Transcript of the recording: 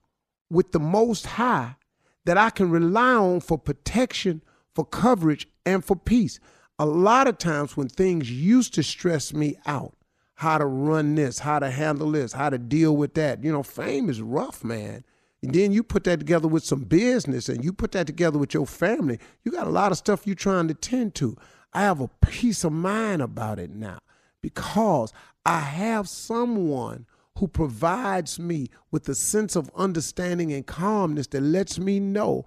with the Most High that I can rely on for protection, for coverage, and for peace. A lot of times when things used to stress me out, how to run this, how to handle this, how to deal with that, you know, fame is rough, man. And then you put that together with some business and you put that together with your family, you got a lot of stuff you're trying to tend to. I have a peace of mind about it now because i have someone who provides me with a sense of understanding and calmness that lets me know